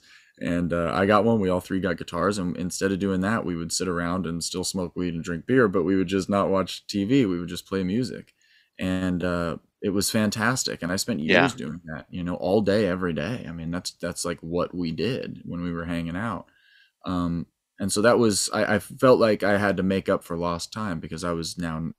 And uh, I got one. We all three got guitars, and instead of doing that, we would sit around and still smoke weed and drink beer, but we would just not watch TV. We would just play music, and uh, it was fantastic. And I spent years yeah. doing that, you know, all day, every day. I mean, that's that's like what we did when we were hanging out. Um, and so that was I, I felt like I had to make up for lost time because I was now